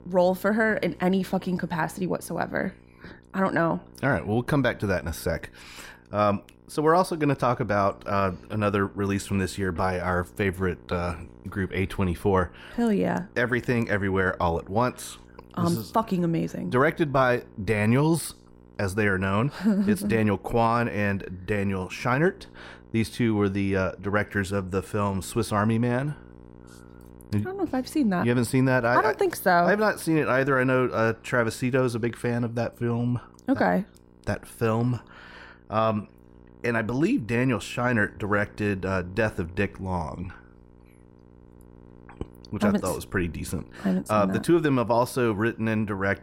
r- role for her in any fucking capacity whatsoever. I don't know. All right. Well, we'll come back to that in a sec. Um, so, we're also going to talk about uh, another release from this year by our favorite uh, group, A24. Hell yeah. Everything, Everywhere, All at Once. Um, this is fucking amazing. Directed by Daniels, as they are known. it's Daniel Kwan and Daniel Scheinert. These two were the uh, directors of the film Swiss Army Man. I don't know if I've seen that. You haven't seen that? I, I don't I, think so. I have not seen it either. I know uh, Travis Cito is a big fan of that film. Okay. That, that film. Um, and I believe Daniel Scheinert directed uh, Death of Dick Long, which I, I thought was pretty decent. I haven't seen uh, that. The two of them have also written and